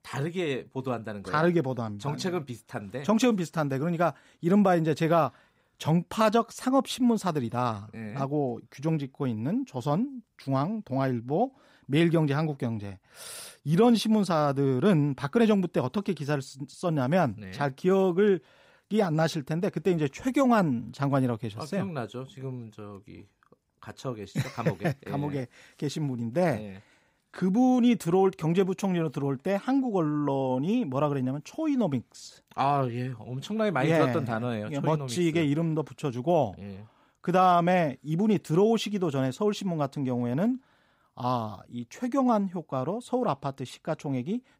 다르게 보도한다는 거예요. 다르게 보도합니다. 정책은 비슷한데. 정책은 비슷한데 그러니까 이른바 이제 제가 정파적 상업 신문사들이다라고 네. 규정 짓고 있는 조선, 중앙, 동아일보, 매일경제, 한국경제 이런 신문사들은 박근혜 정부 때 어떻게 기사를 썼냐면 네. 잘 기억을이 안 나실텐데 그때 이제 최경환 장관이라고 계셨어요? 기억나죠. 지금 저기 갇혀 계시죠. 감옥에 감옥에 네. 계신 분인데. 네. 그분이 들어올, 경제부총리로 들어올 때 한국언론이 뭐라 그랬냐면 초이노믹스. 아, 예. 엄청나게 많이 들었던 예. 단어예요 초이노믹스. 멋지게 이름도 붙여주고. 예. 그 다음에 이분이 들어오시기도 전에 서울신문 같은 경우에는 아, 이 최경환 효과로 서울 아파트 시가총액이